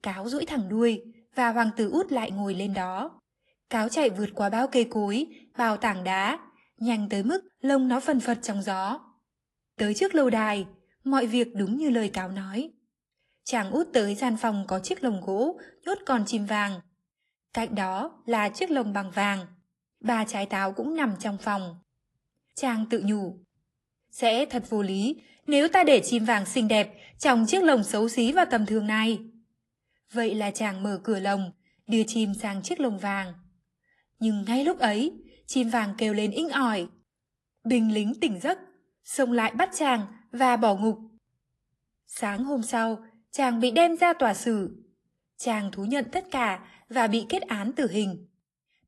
cáo duỗi thẳng đuôi và hoàng tử út lại ngồi lên đó. Cáo chạy vượt qua bao cây cối, bao tảng đá, nhanh tới mức lông nó phần phật trong gió. Tới trước lâu đài, mọi việc đúng như lời cáo nói. Chàng út tới gian phòng có chiếc lồng gỗ nhốt còn chim vàng. Cạnh đó là chiếc lồng bằng vàng. Ba trái táo cũng nằm trong phòng. Chàng tự nhủ. Sẽ thật vô lý nếu ta để chim vàng xinh đẹp trong chiếc lồng xấu xí và tầm thường này. Vậy là chàng mở cửa lồng, đưa chim sang chiếc lồng vàng. Nhưng ngay lúc ấy, chim vàng kêu lên inh ỏi. Bình lính tỉnh giấc, xông lại bắt chàng và bỏ ngục. Sáng hôm sau, chàng bị đem ra tòa xử. Chàng thú nhận tất cả và bị kết án tử hình.